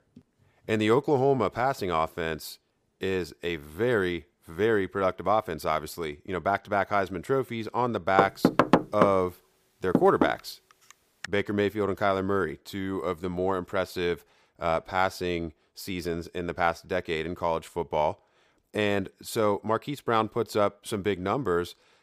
and the oklahoma passing offense is a very very productive offense obviously you know back-to-back heisman trophies on the backs of their quarterbacks baker mayfield and kyler murray two of the more impressive uh, passing seasons in the past decade in college football and so Marquise Brown puts up some big numbers,